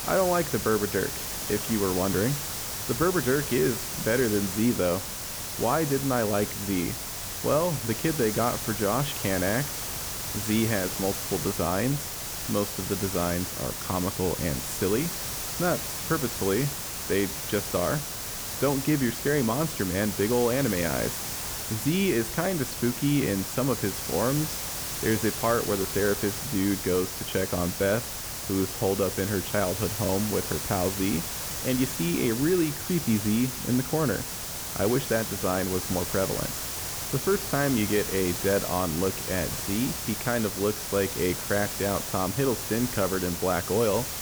I don't like the Berber Dirk, if you were wondering. The Berber Dirk is better than Z, though. Why didn't I like Z? Well, the kid they got for Josh can act. Z has multiple designs. Most of the designs are comical and silly. Not purposefully, they just are. Don't give your scary monster man big ol' anime eyes. Z is kind of spooky in some of his forms. There's a part where the therapist dude goes to check on Beth, who's holed up in her childhood home with her pal Z. And you see a really creepy Z in the corner. I wish that design was more prevalent. The first time you get a dead on look at Z, he kind of looks like a cracked out Tom Hiddleston covered in black oil.